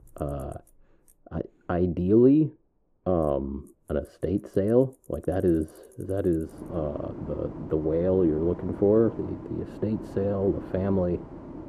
Uh, ideally, um, an estate sale, like that is, that is, uh, the, the whale you're looking for the, the estate sale, the family